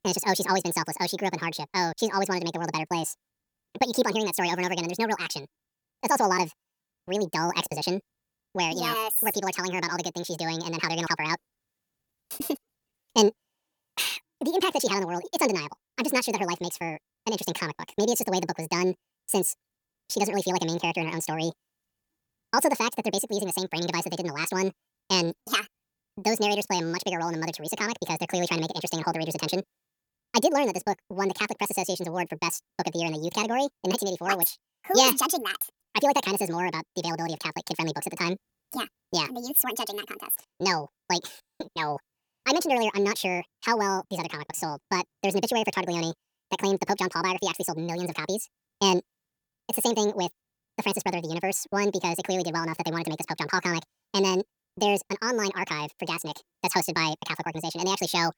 and it's just oh she's always been selfless oh she grew up in hardship oh she's always wanted to make the world a better place but you keep on hearing that story over and over again and there's no real action that's also a lot of really dull exposition where you yes. know where people are telling her about all the good things she's doing and then how they're going to help her out and the impact that she had on the world it's undeniable i'm just not sure that her life makes for an interesting comic book maybe it's just the way the book was done since she doesn't really feel like a main character in her own story also the fact that they're basically using the same framing device that they did in the last one and yeah those narrators play a much bigger role in the mother teresa comic because they're clearly trying to make it interesting and hold the reader's attention i did learn that this book won the catholic press association's award for best book of the year in the youth category in 1984 what? which who is yeah. judging that i feel like that kind of says more about the availability of catholic kid-friendly books at the time yeah yeah and the youths weren't judging that contest no like no i mentioned earlier i'm not sure how well these other comic books sold but there was an obituary for tartaglione that claimed the pope john paul biography actually sold millions of copies and it's the same thing with the Francis Brother of the Universe one because it clearly did well enough that they wanted to make this Pope John Paul comic. And then there's an online archive for Gasnik that's hosted by a Catholic organization and they actually show